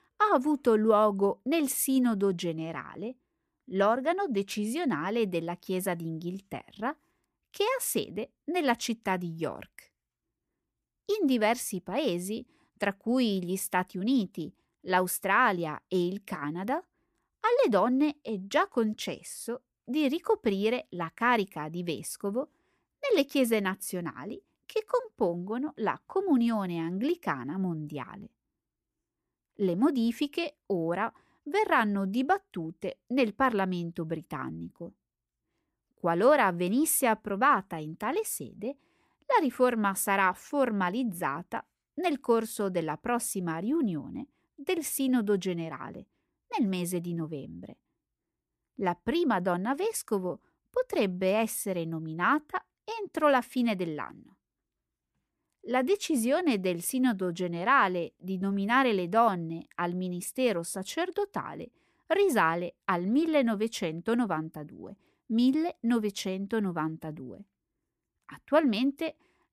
ha avuto luogo nel Sinodo Generale, l'organo decisionale della Chiesa d'Inghilterra, che ha sede nella città di York. In diversi paesi, tra cui gli Stati Uniti, L'Australia e il Canada, alle donne è già concesso di ricoprire la carica di vescovo nelle chiese nazionali che compongono la Comunione anglicana mondiale. Le modifiche ora verranno dibattute nel Parlamento britannico. Qualora venisse approvata in tale sede, la riforma sarà formalizzata nel corso della prossima riunione, del Sinodo generale nel mese di novembre. La prima donna vescovo potrebbe essere nominata entro la fine dell'anno. La decisione del Sinodo generale di nominare le donne al Ministero sacerdotale risale al 1992. 1992. Attualmente